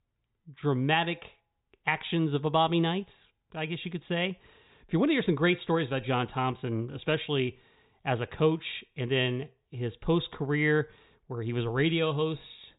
dramatic actions of a Bobby Knight, I guess you could say. If you want to hear some great stories about John Thompson, especially as a coach and then his post career where he was a radio host